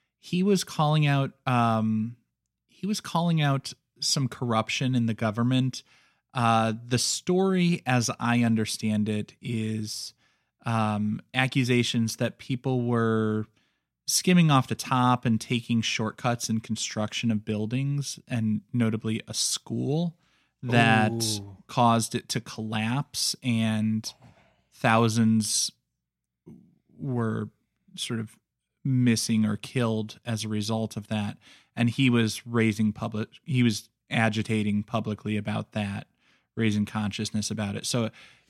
he was calling out um, he was calling out some corruption in the government. Uh, the story, as I understand it, is um, accusations that people were skimming off the top and taking shortcuts in construction of buildings and notably a school that Ooh. caused it to collapse and, Thousands were sort of missing or killed as a result of that. And he was raising public, he was agitating publicly about that, raising consciousness about it. So,